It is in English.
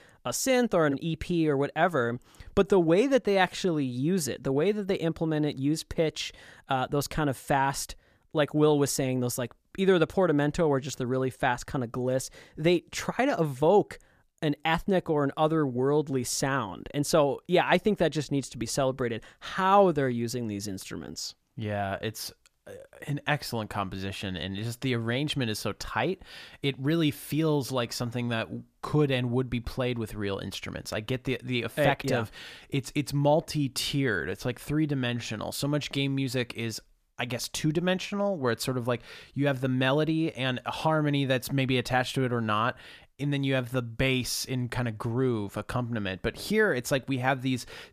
a synth or an ep or whatever but the way that they actually use it the way that they implement it use pitch uh, those kind of fast like will was saying those like either the portamento or just the really fast kind of gliss they try to evoke an ethnic or an otherworldly sound and so yeah i think that just needs to be celebrated how they're using these instruments yeah it's an excellent composition and just the arrangement is so tight it really feels like something that could and would be played with real instruments i get the the effect uh, yeah. of it's it's multi-tiered it's like three-dimensional so much game music is i guess two-dimensional where it's sort of like you have the melody and harmony that's maybe attached to it or not and then you have the bass in kind of groove accompaniment but here it's like we have these